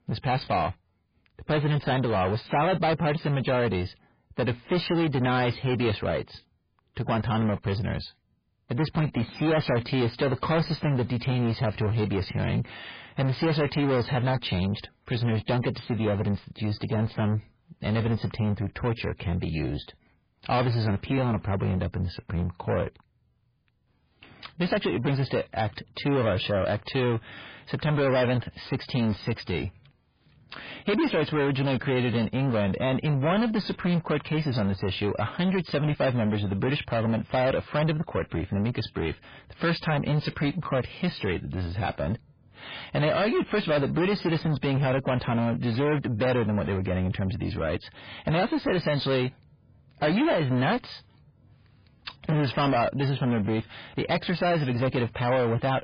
this past fall, the president signed a law with solid bipartisan majorities that officially denies habeas rights to Guantanamo prisoners. At this point, the CSRT is still the closest thing that detainees have to a habeas hearing, and the CSRT rules have not changed. Prisoners don't get to see the evidence that's used against them, and evidence obtained through torture can be used. All this is on appeal and will probably end up in the Supreme Court. This actually brings us to Act 2 of our show Act 2, September 11, 1660. Habeas rights were originally created in England, and in one of the Supreme Court cases on this issue, 175 members of the British Parliament filed a friend of the court brief, an amicus brief, the first time in Supreme Court history that this has happened. And they argued, first of all, that British citizens being held at Guantanamo deserved better than what they were getting in terms of these rights. And they also said, essentially, are you guys nuts? This is from, uh, this is from their brief. The exercise of executive power